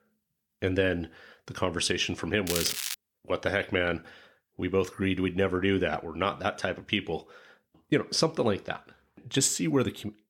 And then the conversation from him was, "What the heck, man? We both agreed we'd never do that. We're not that type of people." You know, something like that. Just see where the